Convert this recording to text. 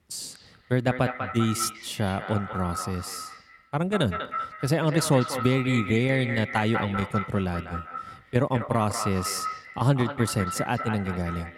Pero dapat based siya on process. Parang ganun. Kasi ang results, very rare na tayo ang may kontrolado. Pero ang process, 100% sa atin ang gagaling.